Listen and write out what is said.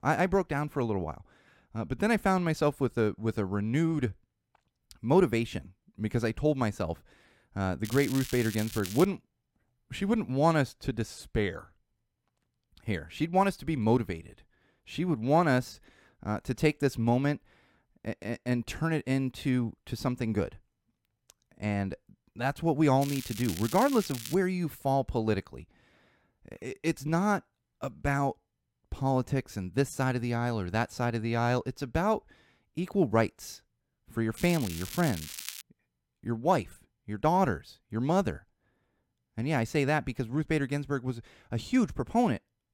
I-, I broke down for a little while, uh, but then I found myself with a with a renewed motivation because I told myself uh, the great Ruth Bader Ginsburg wouldn't. She wouldn't want us to despair here. She'd want us to be motivated. She would want us uh, to take this moment a- a- and turn it into to something good. And that's what we all need to do, regardless of where you fall politically. It's not about politics and this side of the aisle or that side of the aisle. It's about equal rights for your family, your friends, your wife, your daughters, your mother. And yeah, I say that because Ruth Bader Ginsburg was a huge proponent